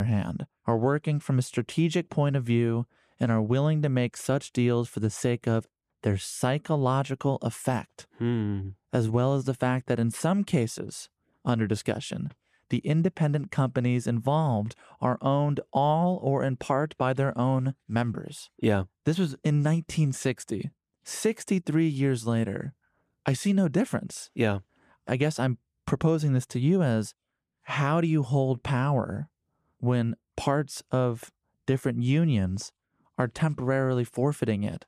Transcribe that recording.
hand, are working from a strategic point of view and are willing to make such deals for the sake of their psychological effect, mm. as well as the fact that in some cases under discussion, the independent companies involved are owned all or in part by their own members. Yeah. This was in 1960, 63 years later. I see no difference. Yeah. I guess I'm proposing this to you as how do you hold power when parts of different unions are temporarily forfeiting it